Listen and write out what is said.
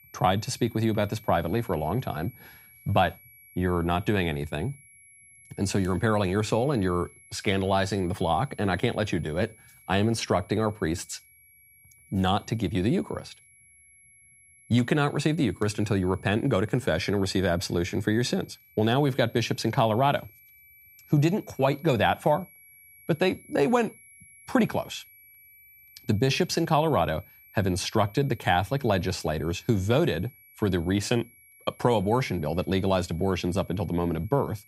tried to speak with you about this privately for a long time, but you're not doing anything. And so you're imperiling your soul and you're scandalizing the flock, and I can't let you do it. I am instructing our priests not to give you the Eucharist. You cannot receive the Eucharist until you repent and go to confession and receive absolution for your sins. Well, now we've got bishops in Colorado who didn't quite go that far, but they, they went pretty close. The bishops in Colorado have instructed the Catholic legislators who voted for the recent pro abortion bill that legalized abortions up until the moment of birth